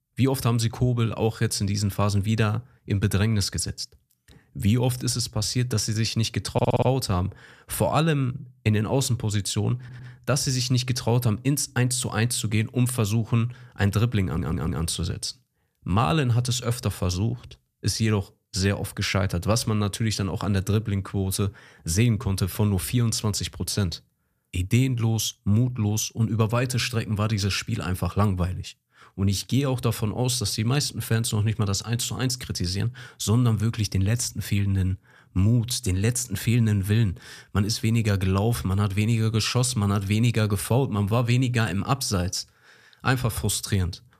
Wie oft haben sie Kobel auch jetzt in diesen Phasen wieder in Bedrängnis gesetzt? Wie oft ist es passiert, dass sie sich nicht getraut haben, vor allem in den Außenpositionen, dass sie sich nicht getraut haben, ins eins zu eins zu gehen, um versuchen, ein Dribbling anzusetzen. Malen hat es öfter versucht, ist jedoch sehr oft gescheitert, was man natürlich dann auch an der Dribblingquote sehen konnte von nur 24%. Ideenlos, mutlos und über weite Strecken war dieses Spiel einfach langweilig. Und ich gehe auch davon aus, dass die meisten Fans noch nicht mal das eins zu eins kritisieren, sondern wirklich den letzten fehlenden Mut, den letzten fehlenden Willen. Man ist weniger gelaufen, man hat weniger geschossen, man hat weniger gefault, man war weniger im Abseits. Einfach frustrierend.